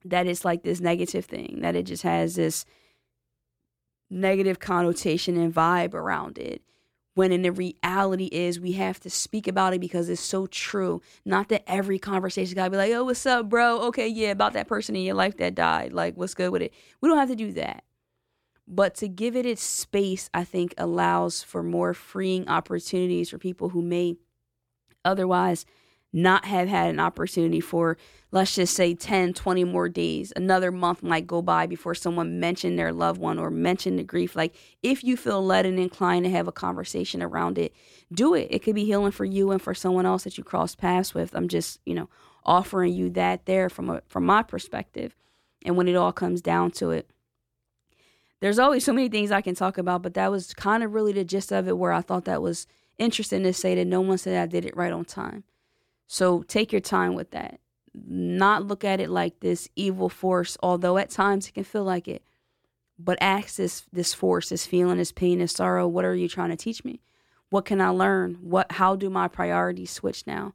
that it's like this negative thing, that it just has this negative connotation and vibe around it? When in the reality is, we have to speak about it because it's so true. Not that every conversation got to be like, "Oh, what's up, bro? Okay, yeah, about that person in your life that died. Like, what's good with it? We don't have to do that, but to give it its space, I think allows for more freeing opportunities for people who may otherwise not have had an opportunity for let's just say 10, 20 more days. Another month might go by before someone mentioned their loved one or mentioned the grief. Like if you feel led and inclined to have a conversation around it, do it. It could be healing for you and for someone else that you cross paths with. I'm just, you know, offering you that there from a, from my perspective. And when it all comes down to it, there's always so many things I can talk about, but that was kind of really the gist of it where I thought that was interesting to say that no one said I did it right on time so take your time with that not look at it like this evil force although at times it can feel like it but access this, this force this feeling this pain this sorrow what are you trying to teach me what can i learn What how do my priorities switch now